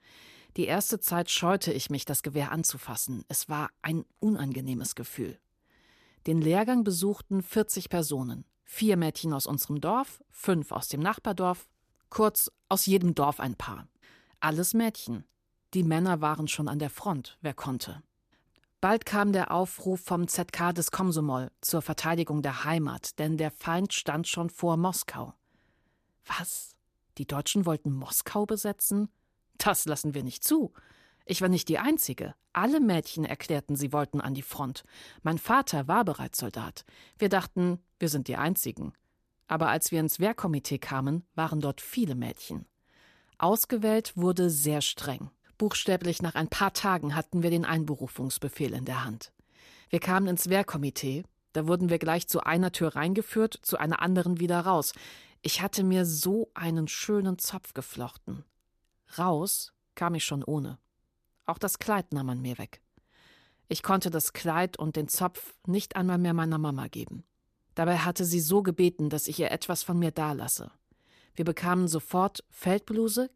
Die erste Zeit scheute ich mich, das Gewehr anzufassen. Es war ein unangenehmes Gefühl. Den Lehrgang besuchten 40 Personen. Vier Mädchen aus unserem Dorf, fünf aus dem Nachbardorf, kurz aus jedem Dorf ein Paar. Alles Mädchen. Die Männer waren schon an der Front, wer konnte. Bald kam der Aufruf vom ZK des Komsomol zur Verteidigung der Heimat, denn der Feind stand schon vor Moskau. Was? Die Deutschen wollten Moskau besetzen? Das lassen wir nicht zu. Ich war nicht die Einzige. Alle Mädchen erklärten, sie wollten an die Front. Mein Vater war bereits Soldat. Wir dachten, wir sind die Einzigen. Aber als wir ins Wehrkomitee kamen, waren dort viele Mädchen. Ausgewählt wurde sehr streng. Buchstäblich nach ein paar Tagen hatten wir den Einberufungsbefehl in der Hand. Wir kamen ins Wehrkomitee. Da wurden wir gleich zu einer Tür reingeführt, zu einer anderen wieder raus. Ich hatte mir so einen schönen Zopf geflochten. Raus kam ich schon ohne. Auch das Kleid nahm man mir weg. Ich konnte das Kleid und den Zopf nicht einmal mehr meiner Mama geben. Dabei hatte sie so gebeten, dass ich ihr etwas von mir dalasse. Wir bekamen sofort Feldbluse,